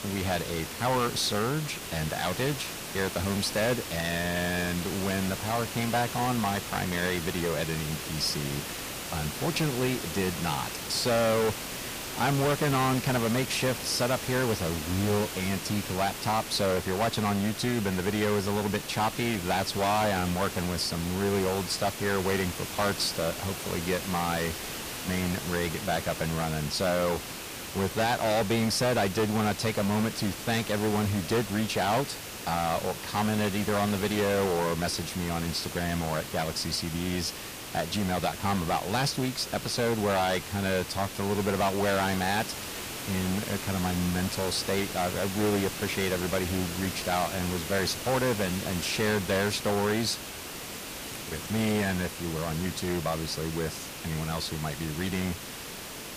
we had a power surge and outage here at the homestead. And when the power came back on, my primary video editing PC unfortunately did not. So. I'm working on kind of a makeshift setup here with a real antique laptop. So, if you're watching on YouTube and the video is a little bit choppy, that's why I'm working with some really old stuff here, waiting for parts to hopefully get my main rig back up and running. So, with that all being said, I did want to take a moment to thank everyone who did reach out. Uh, or commented either on the video or messaged me on Instagram or at GalaxyCDs at gmail.com about last week's episode where I kind of talked a little bit about where I'm at in kind of my mental state. I really appreciate everybody who reached out and was very supportive and, and shared their stories with me and if you were on YouTube, obviously with anyone else who might be reading